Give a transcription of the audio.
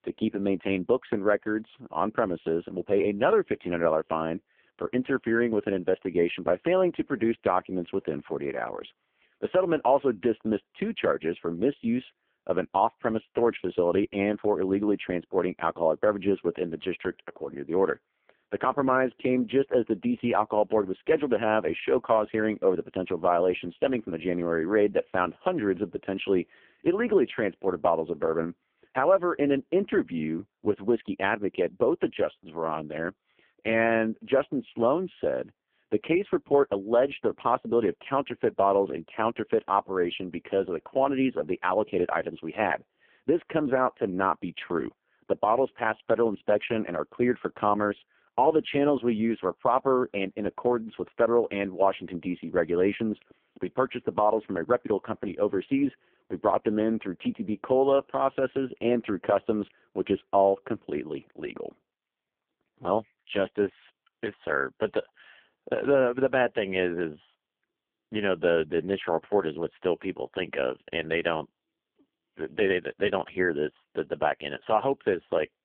To keep and maintain books and records on premises and will pay another $1,500 fine for interfering with an investigation by failing to produce documents within 48 hours. The settlement also dismissed two charges for misuse of an off premise storage facility and for illegally transporting alcoholic beverages within the district, according to the order the compromise came just as the dc alcohol board was scheduled to have a show cause hearing over the potential violations stemming from the january raid that found hundreds of potentially illegally transported bottles of bourbon. however, in an interview with whiskey advocate, both the justins were on there, and justin sloan said, the case report alleged the possibility of counterfeit bottles and counterfeit operation because of the quantities of the allocated items we had. this comes out to not be true. the bottles passed federal inspection and are cleared for commerce. All the channels we used were proper and in accordance with federal and Washington, D.C. regulations. We purchased the bottles from a reputable company overseas. We brought them in through TTB Cola processes and through customs, which is all completely legal. Well, justice is served. But the the, the bad thing is, is, you know, the, the initial report is what still people think of and they don't, they they, they don't hear this, the, the back end. So I hope this, like,